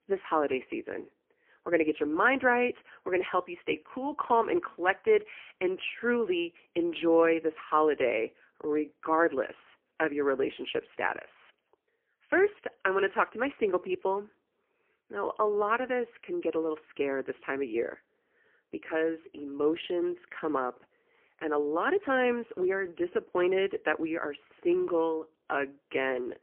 this holiday season. We're gonna get your mind right, we're gonna help you stay cool, calm, and collected, and truly enjoy this holiday, regardless of your relationship status. First, I wanna to talk to my single people. Now, a lot of us can get a little scared this time of year because emotions come up. And a lot of times we are disappointed that we are single again